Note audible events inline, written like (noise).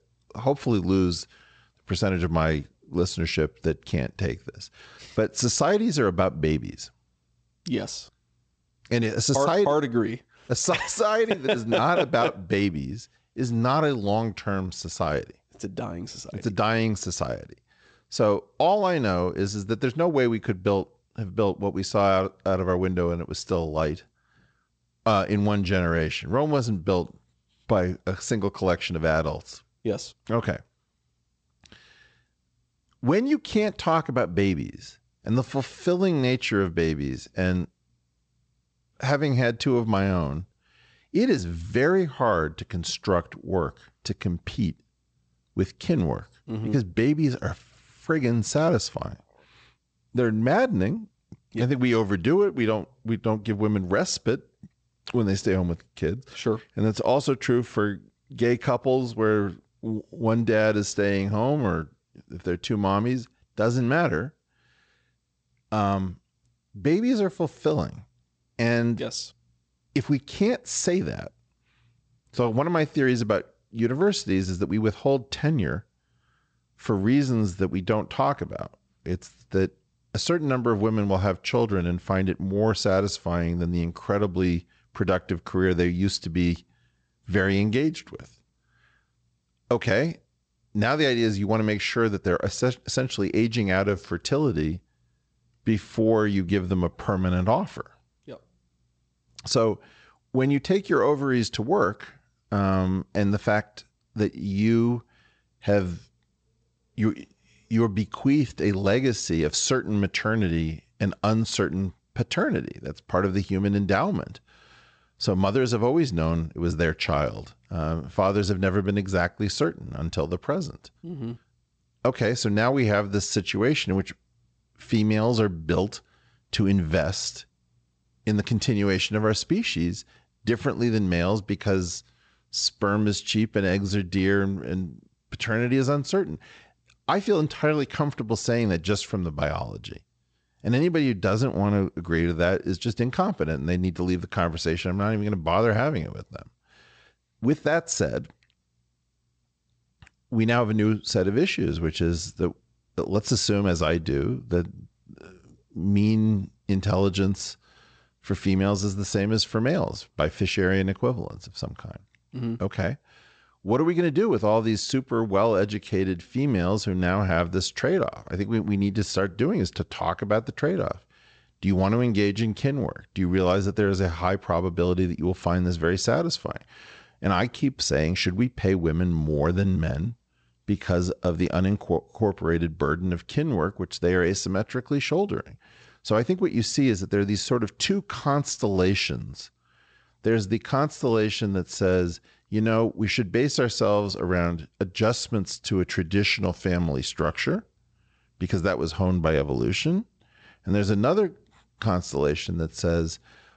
hopefully lose the percentage of my listenership that can't take this. But societies are about babies, yes. And a society, hard, hard agree. a society that is not (laughs) about babies is not a long term society. It's a dying society. It's a dying society. So all I know is is that there's no way we could build. Have built what we saw out, out of our window and it was still light uh, in one generation. Rome wasn't built by a single collection of adults. Yes. Okay. When you can't talk about babies and the fulfilling nature of babies, and having had two of my own, it is very hard to construct work to compete with kin work mm-hmm. because babies are friggin' satisfying. They're maddening. Yeah. I think we overdo it. We don't. We don't give women respite when they stay home with kids. Sure, and that's also true for gay couples where w- one dad is staying home, or if they're two mommies, doesn't matter. Um, babies are fulfilling, and yes, if we can't say that, so one of my theories about universities is that we withhold tenure for reasons that we don't talk about. It's that. A certain number of women will have children and find it more satisfying than the incredibly productive career they used to be very engaged with. Okay. Now, the idea is you want to make sure that they're essentially aging out of fertility before you give them a permanent offer. Yep. So when you take your ovaries to work um, and the fact that you have, you, you're bequeathed a legacy of certain maternity and uncertain paternity. That's part of the human endowment. So, mothers have always known it was their child. Uh, fathers have never been exactly certain until the present. Mm-hmm. Okay, so now we have this situation in which females are built to invest in the continuation of our species differently than males because sperm is cheap and eggs are dear and, and paternity is uncertain. I feel entirely comfortable saying that just from the biology. And anybody who doesn't want to agree to that is just incompetent and they need to leave the conversation. I'm not even going to bother having it with them. With that said, we now have a new set of issues, which is that let's assume, as I do, that mean intelligence for females is the same as for males by Fisherian equivalence of some kind. Mm-hmm. Okay what are we going to do with all these super well-educated females who now have this trade-off i think what we need to start doing is to talk about the trade-off do you want to engage in kin work do you realize that there is a high probability that you will find this very satisfying. and i keep saying should we pay women more than men because of the unincorporated burden of kin work which they are asymmetrically shouldering so i think what you see is that there are these sort of two constellations. There's the constellation that says, you know, we should base ourselves around adjustments to a traditional family structure because that was honed by evolution. And there's another constellation that says,